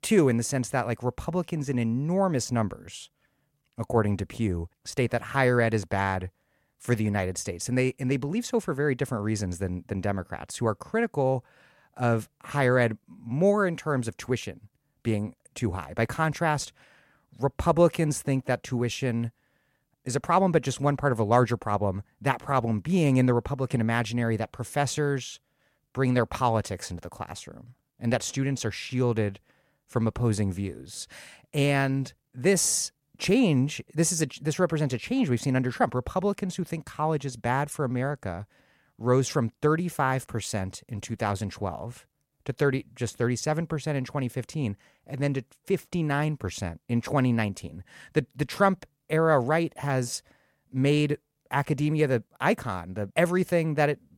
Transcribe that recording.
too in the sense that like republicans in enormous numbers according to pew state that higher ed is bad for the united states and they and they believe so for very different reasons than than democrats who are critical of higher ed more in terms of tuition being too high by contrast republicans think that tuition is a problem but just one part of a larger problem that problem being in the republican imaginary that professors bring their politics into the classroom and that students are shielded from opposing views and this change this is a this represents a change we've seen under Trump republicans who think college is bad for America rose from 35% in 2012 to 30 just 37% in 2015 and then to 59% in 2019 the the Trump era right has made academia the icon the everything that it